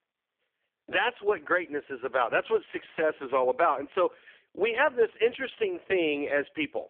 that's what greatness is about. That's what success is all about. And so we have this interesting thing as people.